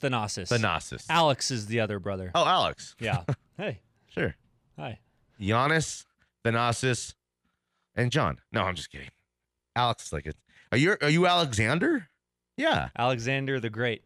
Thanasis. Alex is the other brother. Oh, Alex. Yeah. hey. Sure. Hi. Giannis, Thanosis, and John. No, I'm just kidding. Alex is like it. Are you are you Alexander? Yeah. Alexander the Great.